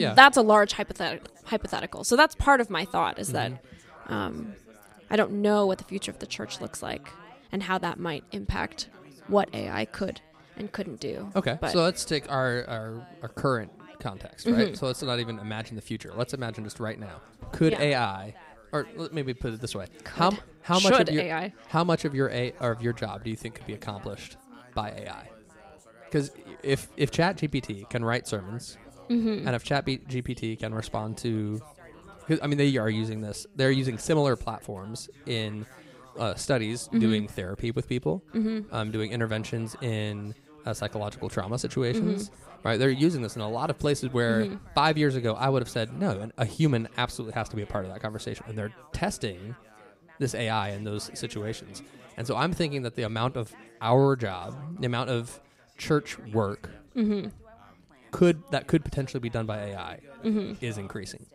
yeah. that's a large hypothetical so that's part of my thought is mm-hmm. that um i don't know what the future of the church looks like and how that might impact what ai could and couldn't do okay but. so let's take our our, our current context mm-hmm. right so let's not even imagine the future let's imagine just right now could yeah. ai or maybe put it this way how, how, Should much of your, AI. how much of your a or of your job do you think could be accomplished by ai because if if chatgpt can write sermons mm-hmm. and if chatgpt can respond to i mean they are using this they're using similar platforms in uh, studies mm-hmm. doing therapy with people mm-hmm. um, doing interventions in uh, psychological trauma situations, mm-hmm. right? They're using this in a lot of places where mm-hmm. five years ago I would have said no, and a human absolutely has to be a part of that conversation. And they're testing this AI in those situations, and so I'm thinking that the amount of our job, the amount of church work, mm-hmm. could that could potentially be done by AI mm-hmm. is increasing,